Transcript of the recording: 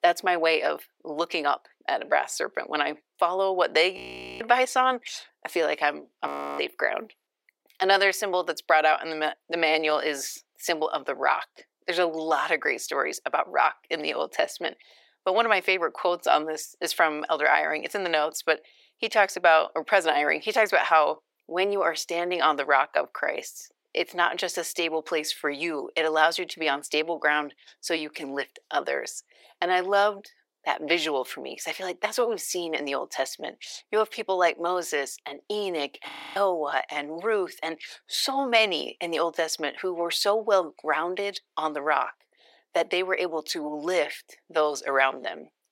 that's my way of looking up at a brass serpent when i follow what they give advice on i feel like i'm, I'm safe ground another symbol that's brought out in the, ma- the manual is symbol of the rock there's a lot of great stories about rock in the old testament but one of my favorite quotes on this is from elder eyring it's in the notes but he talks about or president eyring he talks about how when you are standing on the rock of christ it's not just a stable place for you it allows you to be on stable ground so you can lift others and i loved that visual for me, because I feel like that's what we've seen in the Old Testament. You have people like Moses and Enoch and Noah and Ruth, and so many in the Old Testament who were so well grounded on the rock that they were able to lift those around them,